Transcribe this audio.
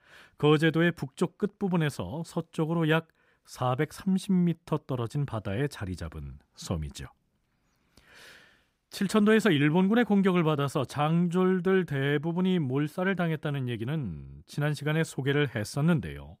거제도의 북쪽 끝부분에서 서쪽으로 약 430미터 떨어진 바다에 자리 잡은 섬이죠 칠천도에서 일본군의 공격을 받아서 장졸들 대부분이 몰살을 당했다는 얘기는 지난 시간에 소개를 했었는데요.